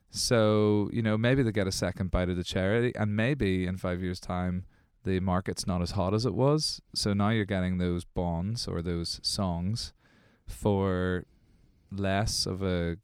So, you know, maybe they get a second bite of the charity and maybe in five years' time the market's not as hot as it was. So now you're getting those bonds or those songs for less of a,